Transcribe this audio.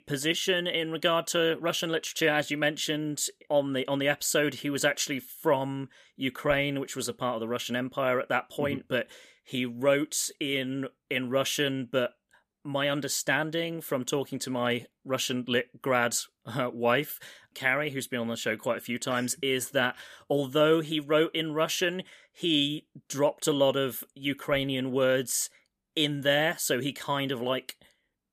position in regard to Russian literature as you mentioned on the on the episode he was actually from Ukraine which was a part of the Russian Empire at that point mm-hmm. but he wrote in in Russian but my understanding from talking to my Russian lit grad wife Carrie who's been on the show quite a few times is that although he wrote in Russian he dropped a lot of Ukrainian words in there so he kind of like